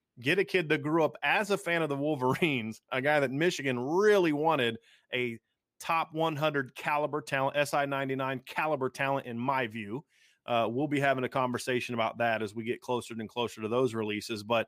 get a kid that grew up as a fan of the Wolverines, a guy that Michigan really wanted a. Top 100 caliber talent SI99 caliber talent in my view. Uh, we'll be having a conversation about that as we get closer and closer to those releases. But